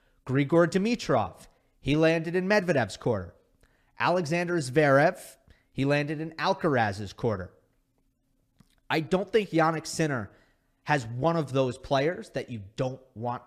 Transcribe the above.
Grigor Dimitrov, he landed in Medvedev's quarter; Alexander Zverev, he landed in Alcaraz's quarter. I don't think Yannick Sinner has one of those players that you don't want